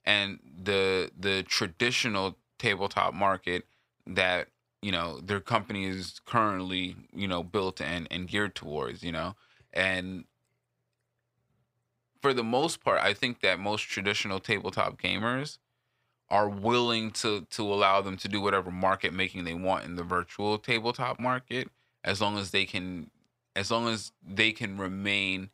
and the the traditional tabletop market that you know, their company is currently, you know, built and and geared towards, you know. And for the most part, I think that most traditional tabletop gamers are willing to to allow them to do whatever market making they want in the virtual tabletop market, as long as they can as long as they can remain